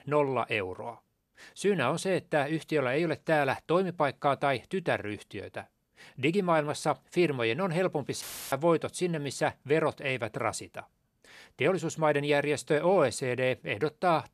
nolla euroa. Syynä on se, että yhtiöllä ei ole täällä toimipaikkaa tai tytäryhtiöitä. Digimaailmassa firmojen on helpompi siirtää voitot sinne, missä verot eivät rasita. Teollisuusmaiden järjestö OECD ehdottaa